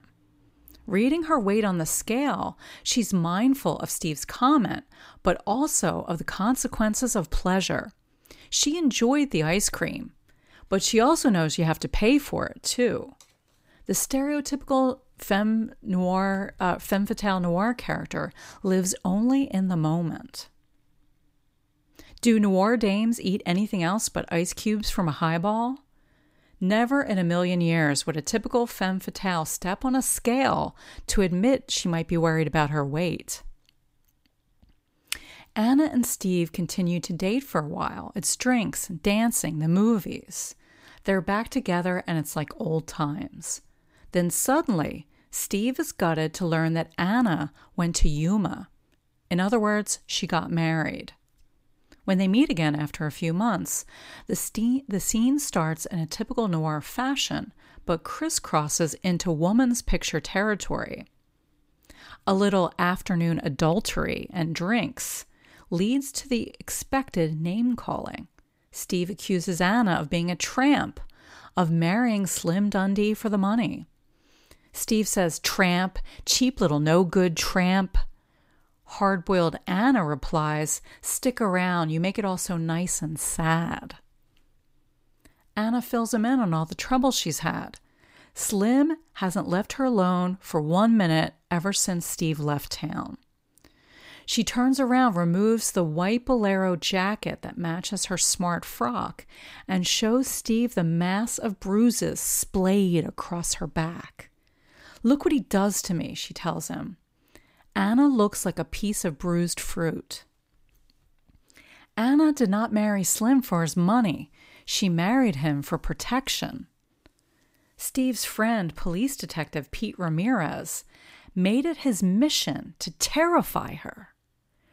Reading her weight on the scale, she's mindful of Steve's comment, but also of the consequences of pleasure. She enjoyed the ice cream, but she also knows you have to pay for it, too. The stereotypical femme, noir, uh, femme fatale noir character lives only in the moment. Do noir dames eat anything else but ice cubes from a highball? Never in a million years would a typical femme fatale step on a scale to admit she might be worried about her weight. Anna and Steve continue to date for a while. It's drinks, dancing, the movies. They're back together and it's like old times. Then suddenly, Steve is gutted to learn that Anna went to Yuma. In other words, she got married. When they meet again after a few months, the, ste- the scene starts in a typical noir fashion, but crisscrosses into woman's picture territory. A little afternoon adultery and drinks leads to the expected name calling. Steve accuses Anna of being a tramp, of marrying Slim Dundee for the money. Steve says, Tramp, cheap little no good tramp. Hard boiled Anna replies, Stick around, you make it all so nice and sad. Anna fills him in on all the trouble she's had. Slim hasn't left her alone for one minute ever since Steve left town. She turns around, removes the white bolero jacket that matches her smart frock, and shows Steve the mass of bruises splayed across her back. Look what he does to me, she tells him. Anna looks like a piece of bruised fruit. Anna did not marry Slim for his money. She married him for protection. Steve's friend, police detective Pete Ramirez, made it his mission to terrify her.